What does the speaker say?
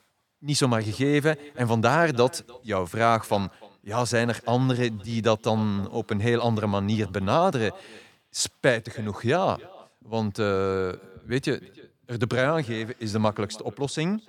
niet zomaar gegeven. En vandaar dat jouw vraag van... Ja, zijn er anderen die dat dan op een heel andere manier benaderen? Spijtig genoeg ja. Want uh, weet je, er de bruin aan geven is de makkelijkste oplossing.